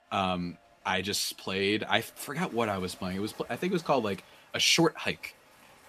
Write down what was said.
Um, I just played. I forgot what I was playing. It was I think it was called like a short hike.